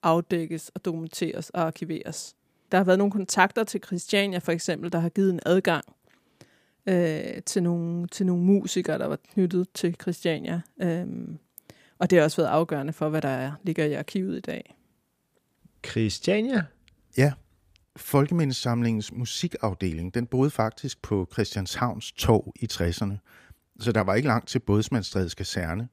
afdækkes og dokumenteres og arkiveres. Der har været nogle kontakter til Christiania, for eksempel, der har givet en adgang øh, til, nogle, til nogle musikere, der var knyttet til Christiania. Øh, og det har også været afgørende for, hvad der ligger i arkivet i dag. Christiania? Ja. Folkemændssamlingens musikafdeling, den boede faktisk på Christianshavns tog i 60'erne, så der var ikke langt til bådsmandstredets kaserne.